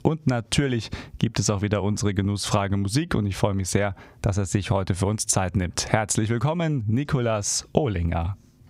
Und natürlich gibt es auch wieder unsere Genussfrage Musik und ich freue mich sehr, dass er sich heute für uns Zeit nimmt. Herzlich willkommen, Nikolas Olinger.